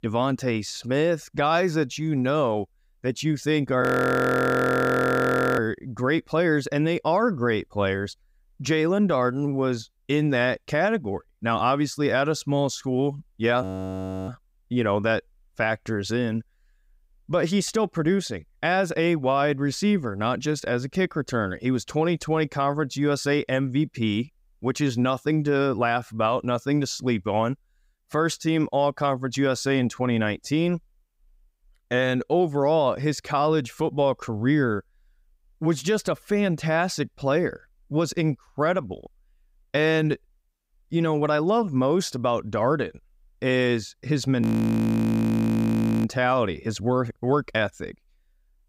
Devontae Smith, guys that you know that you think are great players, and they are great players. Jalen Darden was in that category now obviously at a small school yeah you know that factors in but he's still producing as a wide receiver not just as a kick returner he was 2020 conference usa mvp which is nothing to laugh about nothing to sleep on first team all conference usa in 2019 and overall his college football career was just a fantastic player was incredible and you know what i love most about darden is his mentality his work work ethic